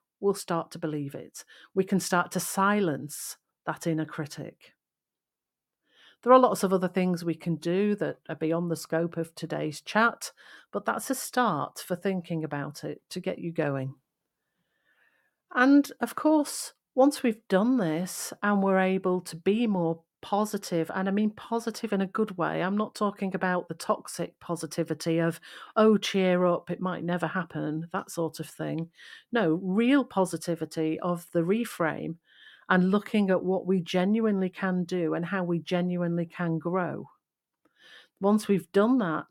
will start to believe it. We can start to silence that inner critic there are lots of other things we can do that are beyond the scope of today's chat but that's a start for thinking about it to get you going and of course once we've done this and we're able to be more positive and i mean positive in a good way i'm not talking about the toxic positivity of oh cheer up it might never happen that sort of thing no real positivity of the reframe and looking at what we genuinely can do and how we genuinely can grow. Once we've done that,